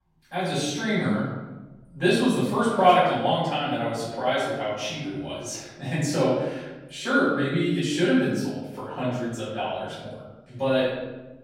as a streamer, this was the first product in a long time that I was surprised with how cheap it was. And so, sure, maybe it should have been sold for hundreds of dollars more. But